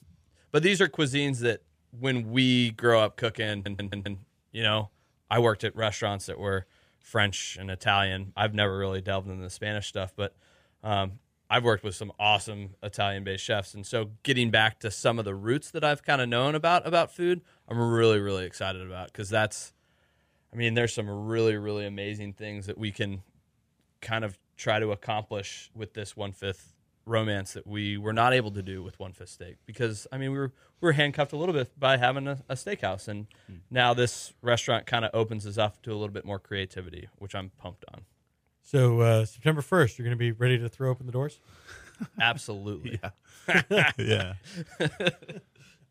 but these are cuisines that when we grow up cooking, you know, I worked at restaurants that were French and Italian. I've never really delved into the Spanish stuff, but um, I've worked with some awesome Italian based chefs. And so, getting back to some of the roots that I've kind of known about about food, I'm really really excited about because that's, I mean, there's some really really amazing things that we can kind of try to accomplish with this one-fifth romance that we were not able to do with one-fifth steak because i mean we were, we were handcuffed a little bit by having a, a steakhouse and mm. now this restaurant kind of opens us up to a little bit more creativity which i'm pumped on so uh, september 1st you're going to be ready to throw open the doors absolutely yeah,